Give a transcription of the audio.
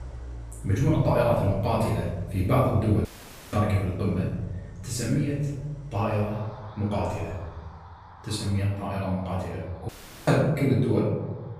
مجموع الطائرات المقاتله في بعض الدول المشاركه في القمه 900 طائره مقاتله 900 طائره مقاتله وما اخذ كل الدول